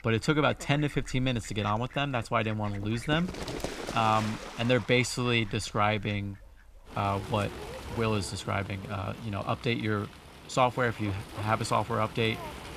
but it took about 10 to 15 minutes to get on with them that's why i didn't want to lose them um, and they're basically describing uh, what will is describing uh, you know update your software if you have a software update